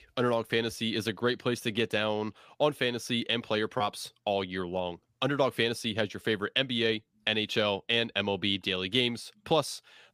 Underdog Fantasy is a great place to get down on fantasy and player props all year long. Underdog Fantasy has your favorite NBA, NHL, and MLB daily games. Plus,